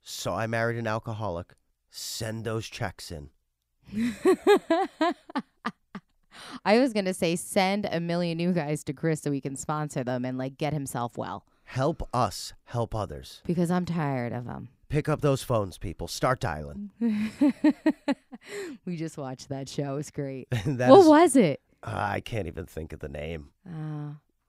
so I married an alcoholic, send those checks in. I was going to say send a million new guys to Chris so we can sponsor them and like get himself well. Help us, help others. Because I'm tired of them. Pick up those phones people. Start dialing. we just watched that show, it was great. That what is, was it? Uh, I can't even think of the name. Uh,